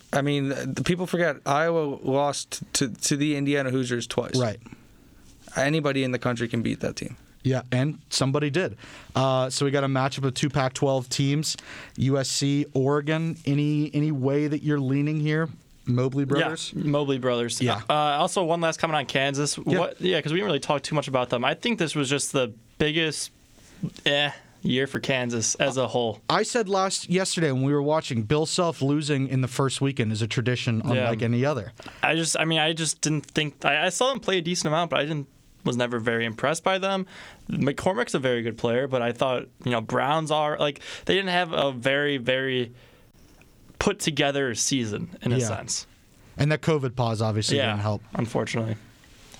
I mean, the people forget Iowa lost to to the Indiana Hoosiers twice. Right. Anybody in the country can beat that team. Yeah, and somebody did. Uh, so we got a matchup of two Pac-12 teams, USC, Oregon. Any any way that you're leaning here, Mobley brothers, yeah, Mobley brothers. Yeah. Uh, also, one last comment on Kansas. Yeah. What, yeah. Because we didn't really talk too much about them. I think this was just the biggest, eh, year for Kansas as uh, a whole. I said last yesterday when we were watching Bill Self losing in the first weekend is a tradition unlike yeah. any other. I just, I mean, I just didn't think I, I saw them play a decent amount, but I didn't was never very impressed by them. McCormick's a very good player, but I thought, you know, Browns are like they didn't have a very, very put together season in a yeah. sense. And that COVID pause obviously yeah, didn't help. Unfortunately.